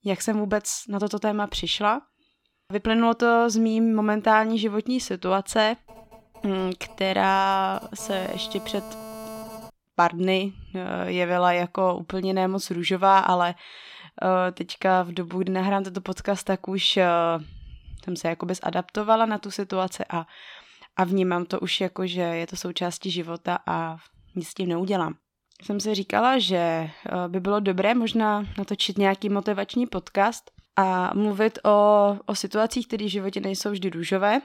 jak jsem vůbec na toto téma přišla. Vyplynulo to z mým momentální životní situace, která se ještě před pár dny jevila jako úplně nemoc růžová, ale teďka v dobu, kdy nahrám tento podcast, tak už jsem se jakoby zadaptovala na tu situaci a, a vnímám to už jako, že je to součástí života a nic s tím neudělám. Jsem si říkala, že by bylo dobré možná natočit nějaký motivační podcast, a mluvit o, o situacích, které v životě nejsou vždy růžové,